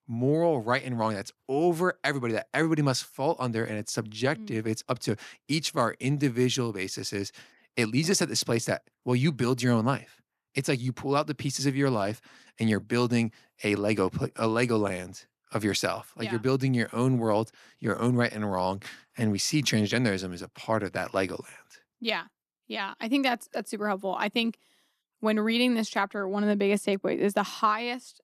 moral right and wrong that's over everybody, that everybody must fall under, and it's subjective, it's up to each of our individual bases. It leads us at this place that, well, you build your own life. It's like you pull out the pieces of your life, and you're building a Lego a Lego land of yourself. Like yeah. you're building your own world, your own right and wrong. And we see transgenderism as a part of that Lego land. Yeah, yeah. I think that's that's super helpful. I think when reading this chapter, one of the biggest takeaways is the highest